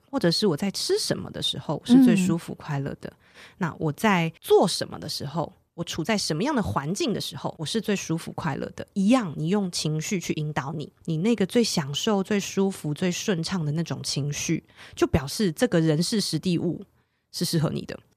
；或者是我在吃什么的时候是最舒服快乐的、嗯。那我在做什么的时候，我处在什么样的环境的时候，我是最舒服快乐的。一样，你用情绪去引导你，你那个最享受、最舒服、最顺畅的那种情绪，就表示这个人是实地物是适合你的